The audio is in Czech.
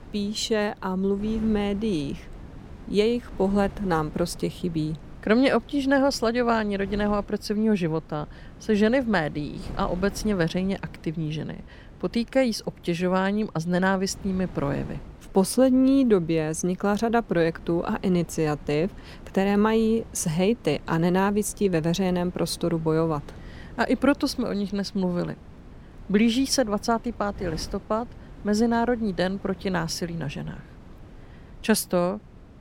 píše a mluví v médiích. Jejich pohled nám prostě chybí. Kromě obtížného sladování rodinného a pracovního života se ženy v médiích a obecně veřejně aktivní ženy potýkají s obtěžováním a s nenávistnými projevy. V poslední době vznikla řada projektů a iniciativ, které mají s hejty a nenávistí ve veřejném prostoru bojovat. A i proto jsme o nich dnes mluvili. Blíží se 25. listopad, Mezinárodní den proti násilí na ženách. Často,